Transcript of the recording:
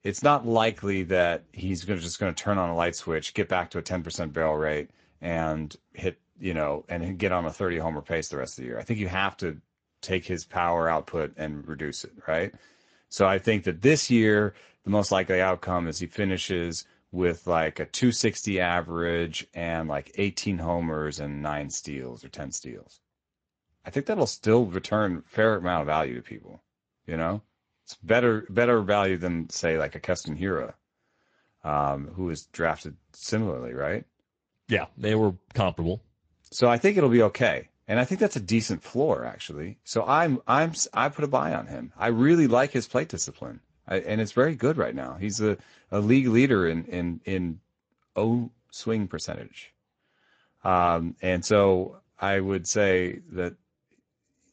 it's not likely that he's going to just going to turn on a light switch, get back to a ten percent barrel rate, and hit you know, and get on a thirty homer pace the rest of the year. I think you have to take his power output and reduce it. Right. So I think that this year the most likely outcome is he finishes. With like a 260 average and like 18 homers and nine steals or ten steals, I think that'll still return fair amount of value to people. You know, it's better better value than say like a Kesten Hira, um, who was drafted similarly, right? Yeah, they were comparable. So I think it'll be okay, and I think that's a decent floor actually. So I'm I'm I put a buy on him. I really like his plate discipline. I, and it's very good right now. He's a, a league leader in, in, in O swing percentage. Um, and so I would say that